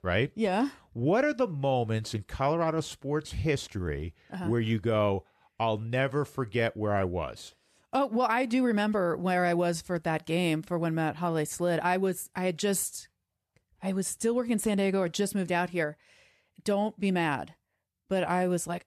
right? Yeah. What are the moments in Colorado sports history uh-huh. where you go, I'll never forget where I was? Oh, well, I do remember where I was for that game for when Matt Holliday slid. I was I had just I was still working in San Diego or just moved out here. Don't be mad. But I was